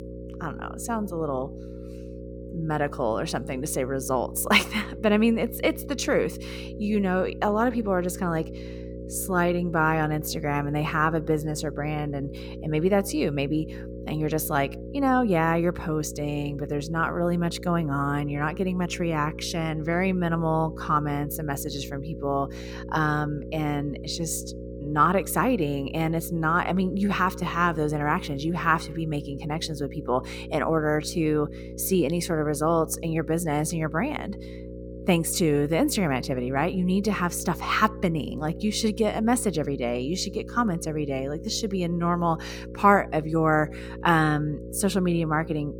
I don't know. It sounds a little medical or something to say results like that. But I mean, it's it's the truth. You know, a lot of people are just kind of like sliding by on Instagram and they have a business or brand and and maybe that's you maybe and you're just like you know yeah you're posting but there's not really much going on you're not getting much reaction very minimal comments and messages from people um and it's just not exciting and it's not I mean you have to have those interactions you have to be making connections with people in order to see any sort of results in your business and your brand Thanks to the Instagram activity, right? You need to have stuff happening. Like you should get a message every day. You should get comments every day. Like this should be a normal part of your um, social media marketing